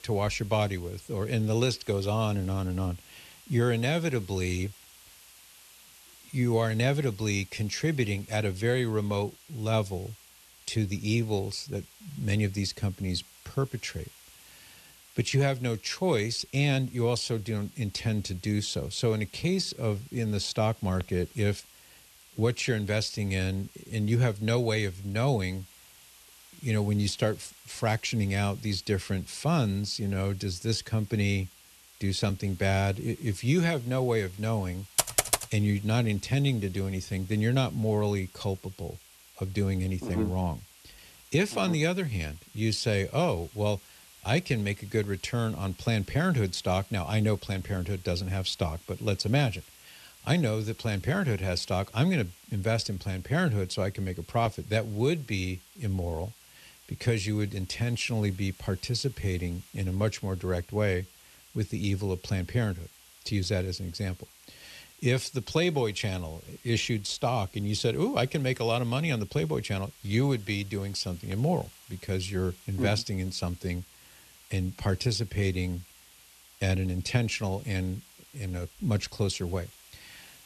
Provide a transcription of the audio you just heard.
to wash your body with or and the list goes on and on and on. You're inevitably you are inevitably contributing at a very remote level to the evils that many of these companies perpetrate. But you have no choice and you also don't intend to do so. So, in a case of in the stock market, if what you're investing in and you have no way of knowing, you know, when you start f- fractioning out these different funds, you know, does this company do something bad? If you have no way of knowing and you're not intending to do anything, then you're not morally culpable of doing anything mm-hmm. wrong. If, on the other hand, you say, oh, well, I can make a good return on Planned Parenthood stock. Now, I know Planned Parenthood doesn't have stock, but let's imagine. I know that Planned Parenthood has stock. I'm going to invest in Planned Parenthood so I can make a profit. That would be immoral because you would intentionally be participating in a much more direct way with the evil of Planned Parenthood, to use that as an example. If the Playboy channel issued stock and you said, oh, I can make a lot of money on the Playboy channel, you would be doing something immoral because you're investing mm-hmm. in something. And participating at an intentional and in a much closer way.